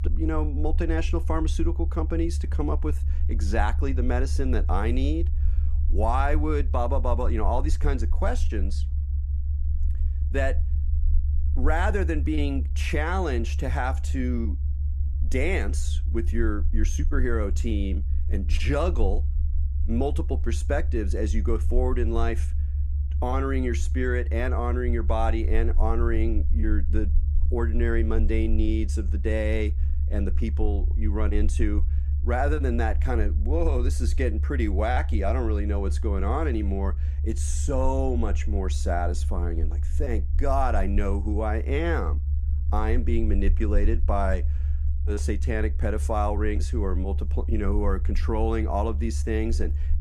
you know multinational pharmaceutical companies to come up with exactly the medicine that I need, why would blah blah blah blah you know all these kinds of questions, that rather than being challenged to have to dance with your your superhero team and juggle multiple perspectives as you go forward in life honoring your spirit and honoring your body and honoring your the ordinary mundane needs of the day and the people you run into rather than that kind of whoa this is getting pretty wacky i don't really know what's going on anymore it's so much more satisfying and like thank god i know who i am i am being manipulated by The satanic pedophile rings who are multiple, you know, who are controlling all of these things and